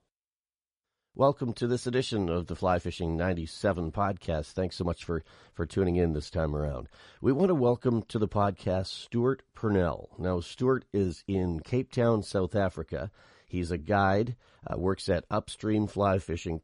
Welcome to this edition of the Fly Fishing '97 podcast. Thanks so much for for tuning in this time around. We want to welcome to the podcast Stuart Purnell. Now Stuart is in Cape Town, South Africa. He's a guide. Uh, works at Upstream Fly Fishing.